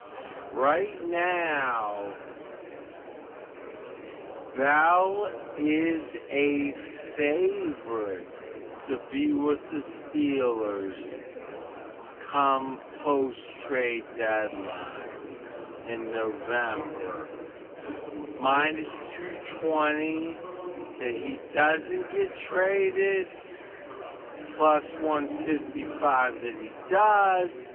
Right now, Bell is a favorite to be with the Steelers come post-trade deadline in November. Minus 220 that he doesn't get traded, plus 155 that he does.